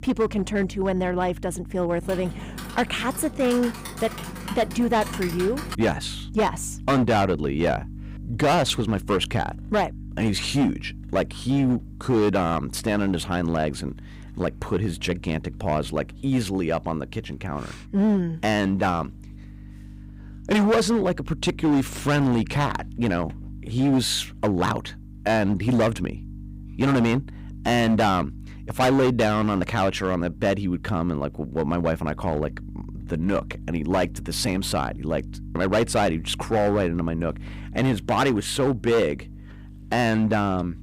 people can turn to when their life doesn't feel worth living are cats a thing that that do that for you yes yes undoubtedly yeah gus was my first cat right and he's huge like he could um stand on his hind legs and like put his gigantic paws like easily up on the kitchen counter mm. and um and he wasn't like a particularly friendly cat you know he was a lout and he loved me you know what i mean and um if i laid down on the couch or on the bed he would come and like what my wife and i call like the nook and he liked the same side he liked my right side he'd just crawl right into my nook and his body was so big and um